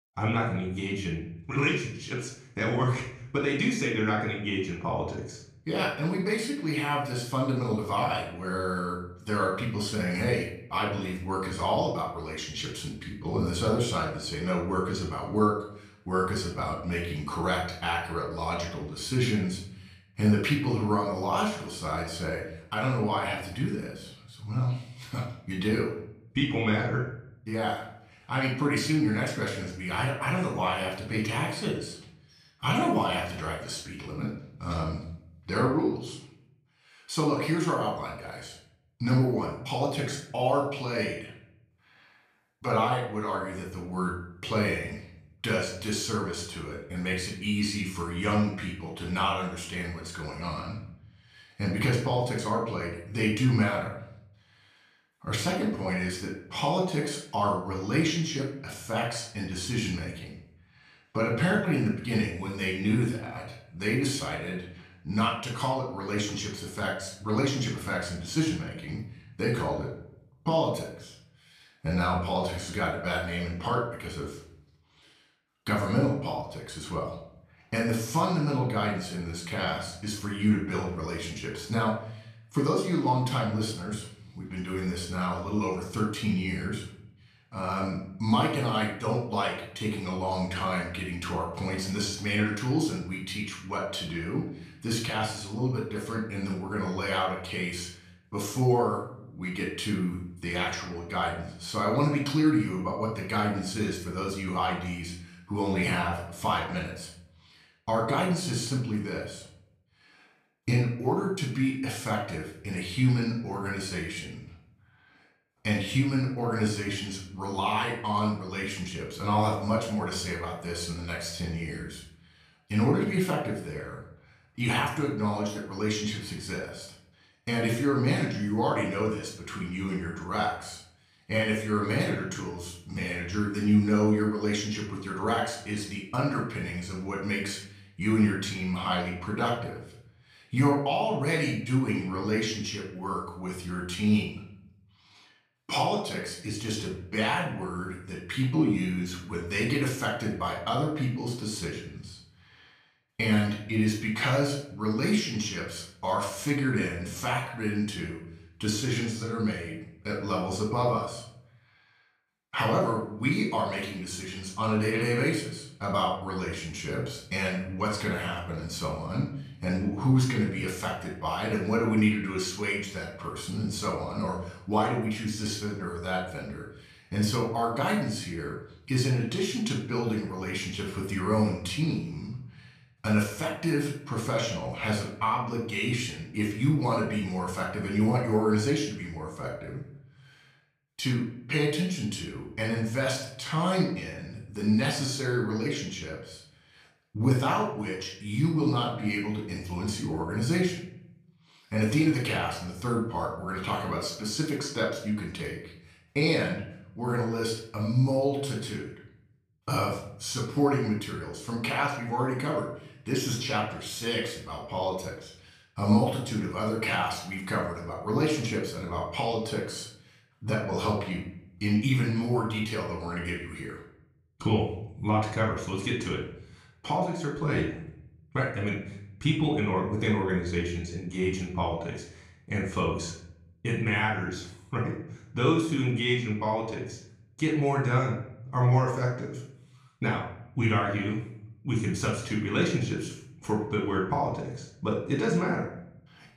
I'm not going to engage in relationships at work. But they do say they're not going to engage in politics. Yeah. And we basically have this fundamental divide where there are people saying, Hey, I believe work is all about relationships and people. And this other side that say, No, work is about work. Work is about making correct, accurate, logical decisions and the people who are on the logical side say i don't know why i have to do this i said well you do people matter yeah i mean pretty soon your next question is be i don't know why i have to pay taxes i don't know why i have to drive the speed limit um, there are rules so look here's our outline guys number one politics are played but i would argue that the word playing does disservice to it and makes it easy for young people to not understand what's going on and because politics are played they do matter our second point is that politics are relationship effects and decision making but apparently in the beginning when they knew that they decided not to call it relationship effects relationship effects and decision making they called it politics and now politics has gotten a bad name in part because of Governmental politics as well, and the fundamental guidance in this cast is for you to build relationships. Now, for those of you longtime listeners, we've been doing this now a little over thirteen years. Um, Mike and I don't like taking a long time getting to our points, and this is manager tools, and we teach what to do. This cast is a little bit different, and then we're going to lay out a case before we get to. The actual guidance. So I want to be clear to you about what the guidance is for those of you IDs who only have five minutes. Our guidance is simply this. In order to be effective in a human organization, and human organizations rely on relationships, and I'll have much more to say about this in the next 10 years. In order to be effective there, you have to acknowledge that relationships exist. And if you're a manager, you already know this between you and your directs. And if you're a manager tools manager, then you know your relationship with your directs is the underpinnings of what makes you and your team highly productive. You're already doing relationship work with your team. Politics is just a bad word that people use when they get affected by other people's decisions. And it is because relationships are figured in, factored into decisions that are made at levels above us. However, we are making decisions on a day to day basis about relationships and what's going to happen and so on, and who's going to be affected by it, and what do we need to do to assuage that person and so on, or why do we choose this vendor or that vendor? And so, our guidance here is in addition to building relationships with your own team. An effective professional has an obligation if you want to be more effective and you want your organization to be more effective, to pay attention to and invest time in the necessary relationships without which you will not be able to influence your organization. And at the end of the cast, in the third part, we're going to talk about specific steps you can take, and we're going to list a multitude. Of supporting materials from casts we've already covered. This is chapter six about politics. A multitude of other casts we've covered about relationships and about politics that will help you in even more detail than we're going to give you here. Cool. A lot to cover. So let's get to it. Politics are played, right? I mean, people in or- within organizations engage in politics and folks, it matters, right? Those who engage in politics get more done, are more effective. Now, we'd argue we could substitute relationships for the word politics, but it doesn't matter.